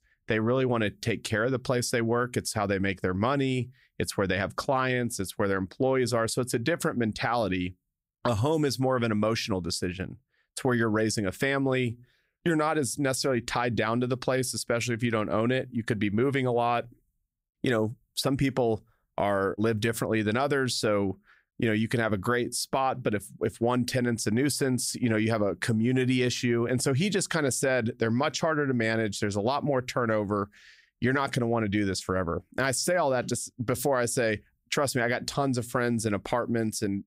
they really want to take care of the place they work it's how they make their money it's where they have clients it's where their employees are so it's a different mentality a home is more of an emotional decision it's where you're raising a family you're not as necessarily tied down to the place especially if you don't own it you could be moving a lot you know some people are live differently than others so you know, you can have a great spot, but if if one tenant's a nuisance, you know, you have a community issue. And so he just kind of said they're much harder to manage. There's a lot more turnover. You're not going to want to do this forever. And I say all that just before I say, trust me, I got tons of friends in apartments and